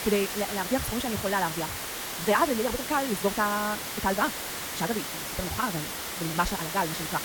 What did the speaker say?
כדי להרוויח סכומים שאני יכולה להרוויח. ואז יהיה לי הרבה יותר קל לסגור את, ה, את ההלוואה, שאגב, היא כאילו, היא סופר נוחה ואני, ואני ממש על הגל, מה שנקרא.